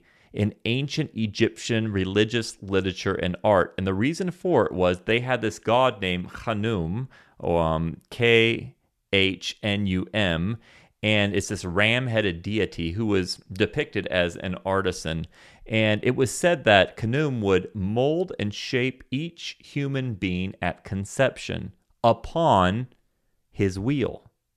in ancient Egyptian religious literature and art, and the reason for it was they had this god named Hanum, um K. Hnum and it's this ram-headed deity who was depicted as an artisan and it was said that Kanum would mold and shape each human being at conception upon his wheel.